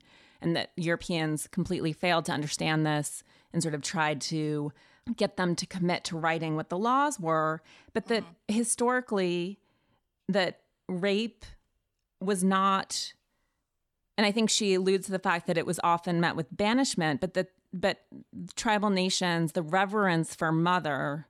And that Europeans completely failed to understand this, and sort of tried to get them to commit to writing what the laws were. But that historically, that rape. Was not, and I think she alludes to the fact that it was often met with banishment. But the but tribal nations, the reverence for mother